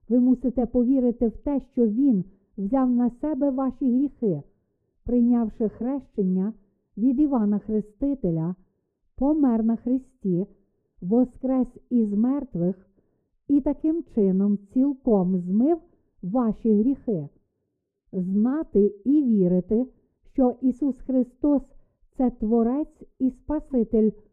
ви мусите повірити в те, що Він взяв на себе ваші гріхи, прийнявши хрещення від Івана Хрестителя, помер на Христі, воскрес із мертвих і таким чином цілком змив ваші гріхи. Знати і вірити, що Ісус Христос, це Творець і Спаситель